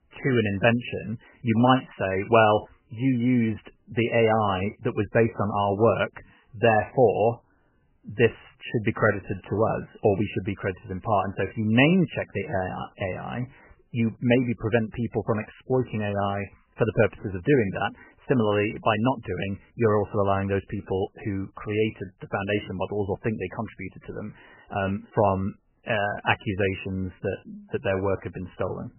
to an invention, you might say, "Well, you used the AI that was based on our work, therefore." this should be credited to us or we should be credited in part. and so if you name check the ai, you maybe prevent people from exploiting ai for the purposes of doing that. similarly, by not doing, you're also allowing those people who created the foundation models or think they contributed to them um, from uh, accusations that, that their work had been stolen,